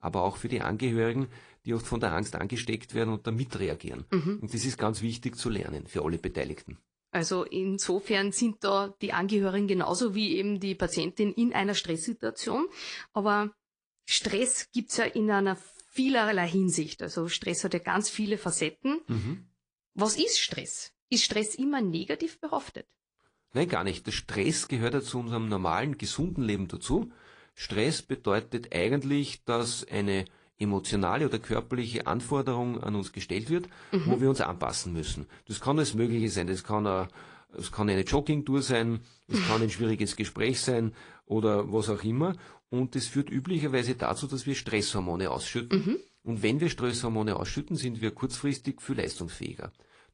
Aber auch für die Angehörigen, die oft von der Angst angesteckt werden und da mitreagieren. Mhm. Und das ist ganz wichtig zu lernen für alle Beteiligten. Also insofern sind da die Angehörigen genauso wie eben die Patientin in einer Stresssituation. Aber Stress gibt es ja in einer vielerlei Hinsicht. Also Stress hat ja ganz viele Facetten. Mhm. Was ist Stress? Ist Stress immer negativ behaftet? Nein, gar nicht. Der Stress gehört ja zu unserem normalen, gesunden Leben dazu. Stress bedeutet eigentlich, dass eine emotionale oder körperliche Anforderungen an uns gestellt wird, mhm. wo wir uns anpassen müssen. Das kann das Mögliche sein. Es kann, kann eine Joggingtour sein, es kann ein schwieriges Gespräch sein oder was auch immer. Und es führt üblicherweise dazu, dass wir Stresshormone ausschütten. Mhm. Und wenn wir Stresshormone ausschütten, sind wir kurzfristig viel leistungsfähiger.